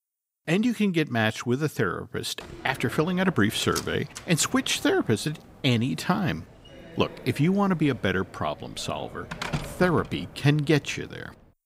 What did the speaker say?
And you can get matched with a therapist after filling out a brief survey and switch therapists at any time. Look, if you want to be a better problem solver, therapy can get you there.